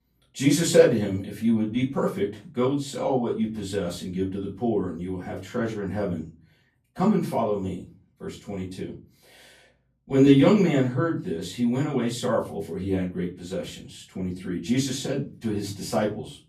Jesus said to him, "If you would be perfect, go and sell what you possess and give to the poor, and you will have treasure in heaven. Come and follow me," verse 22. When the young man heard this, he went away sorrowful, for he had great possessions. 23. Jesus said to his disciples,